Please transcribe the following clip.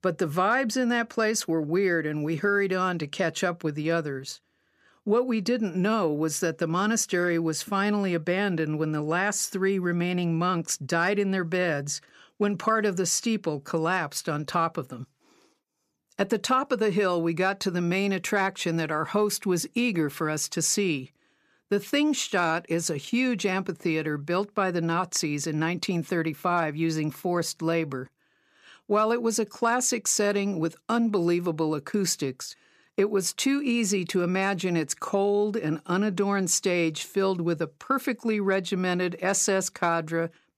But the vibes in that place were weird, and we hurried on to catch up with the others. What we didn't know was that the monastery was finally abandoned when the last three remaining monks died in their beds when part of the steeple collapsed on top of them. At the top of the hill, we got to the main attraction that our host was eager for us to see. The Thingstadt is a huge amphitheater built by the Nazis in 1935 using forced labor. While it was a classic setting with unbelievable acoustics, it was too easy to imagine its cold and unadorned stage filled with a perfectly regimented SS cadre